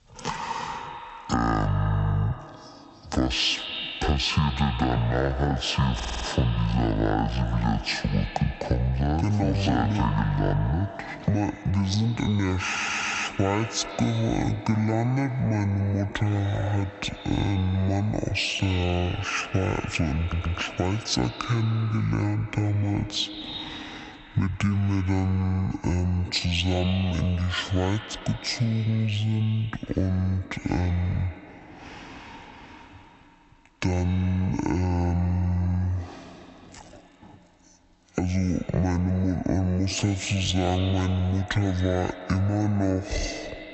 was passierte danach, als ihr von dieser Reise wieder zurückgekommen seid? Genau, Wo seid ihr gelandet? Wir sind in der Schweiz gelandet. Meine Mutter hat einen Mann aus der Schweiz, also einen Schweizer kennengelernt damals, mit dem wir dann ähm, zusammen in die Schweiz gezogen sind. Und ähm, dann, ähm, also meine man muss dazu sagen, meine Mutter war immer noch